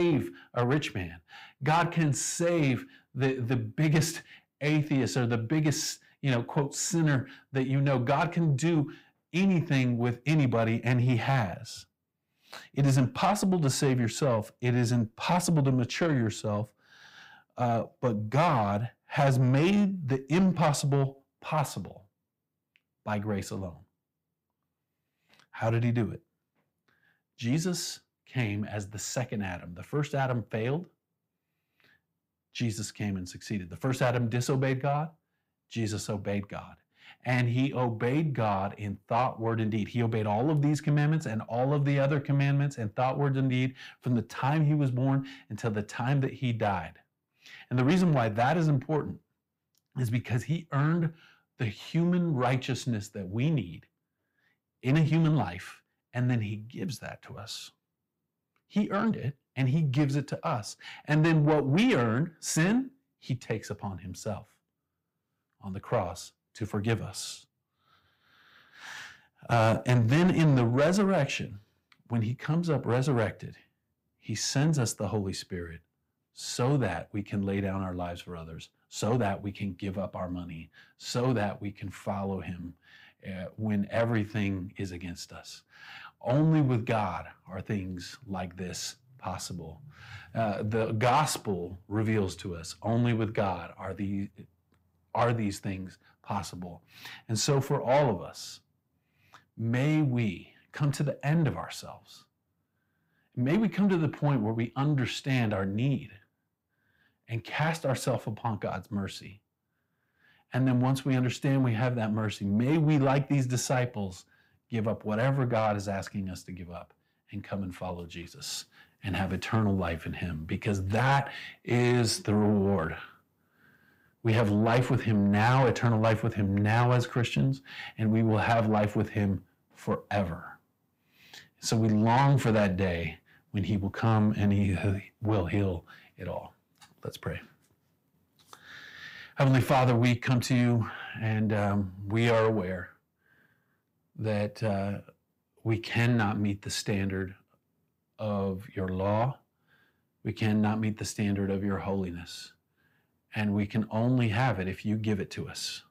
a rich man god can save the the biggest atheists are the biggest you know quote sinner that you know god can do anything with anybody and he has it is impossible to save yourself it is impossible to mature yourself uh, but god has made the impossible possible by grace alone how did he do it jesus came as the second adam the first adam failed Jesus came and succeeded. The first Adam disobeyed God. Jesus obeyed God. And he obeyed God in thought, word, and deed. He obeyed all of these commandments and all of the other commandments and thought, words, and deed from the time he was born until the time that he died. And the reason why that is important is because he earned the human righteousness that we need in a human life. And then he gives that to us. He earned it. And he gives it to us. And then what we earn, sin, he takes upon himself on the cross to forgive us. Uh, and then in the resurrection, when he comes up resurrected, he sends us the Holy Spirit so that we can lay down our lives for others, so that we can give up our money, so that we can follow him when everything is against us. Only with God are things like this possible uh, the gospel reveals to us only with god are these are these things possible and so for all of us may we come to the end of ourselves may we come to the point where we understand our need and cast ourselves upon god's mercy and then once we understand we have that mercy may we like these disciples give up whatever god is asking us to give up and come and follow jesus and have eternal life in him because that is the reward. We have life with him now, eternal life with him now as Christians, and we will have life with him forever. So we long for that day when he will come and he will heal it all. Let's pray. Heavenly Father, we come to you and um, we are aware that uh, we cannot meet the standard. Of your law, we cannot meet the standard of your holiness. And we can only have it if you give it to us.